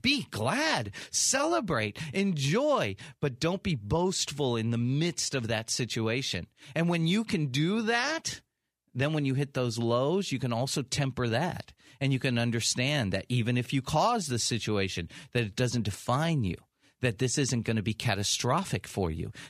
Be glad. Celebrate. Enjoy. But don't be boastful in the midst of that situation. And when you can do that, then when you hit those lows, you can also temper that. And you can understand that even if you cause the situation, that it doesn't define you, that this isn't going to be catastrophic for you,